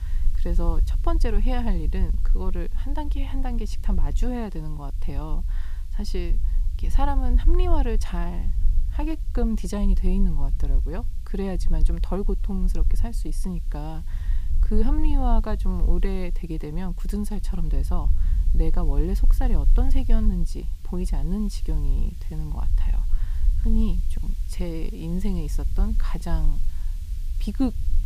그래서 첫 번째로 해야 할 일은 그거를 한 단계 한 단계씩 다 마주해야 되는 것 같아요 사실 이렇게 사람은 합리화를 잘 하게끔 디자인이 되어 있는 것 같더라고요 그래야지만 좀덜 고통스럽게 살수 있으니까 그 합리화가 좀 오래 되게 되면 굳은살처럼 돼서 내가 원래 속살이 어떤 색이었는지 보이지 않는 지경이 되는 것 같아요. 흔히 좀제 인생에 있었던 가장